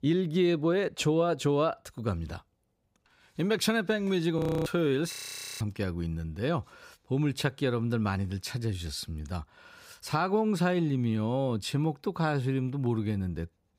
일기예보의 좋아좋아 듣고 갑니다. 인백천의 백뮤직 토요일 생방으로 함께하고 있는데요. 보물찾기 여러분들 많이들 찾아주셨습니다. 4041님이요. 제목도 가수님도 모르겠는데.